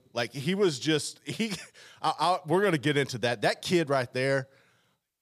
Like he was just he. I, I, we're gonna get into that. That kid right there.